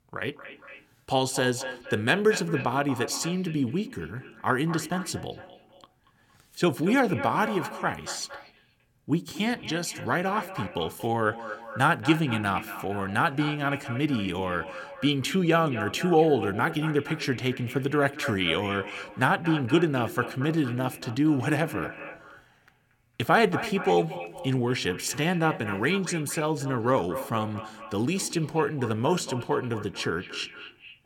right? Paul says the members of the body that seem to be weaker are indispensable. So, if we are the body of Christ, we can't just write off people for not giving enough or not being on a committee or being too young or too old or not getting their picture taken for the directory or not being good enough or committed enough to do whatever. If I had the people in worship stand up and arrange themselves in a row from the least important to the most important of the church,